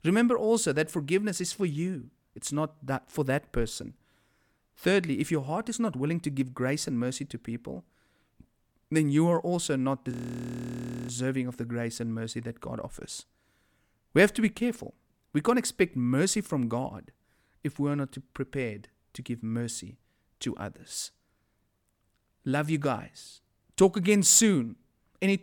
Remember also that forgiveness is for you. It's not that for that person. Thirdly, if your heart is not willing to give grace and mercy to people, then you are also not deserving of the grace and mercy that God offers. We have to be careful. We can't expect mercy from God if we're not prepared to give mercy to others. Love you guys. Talk again soon. Any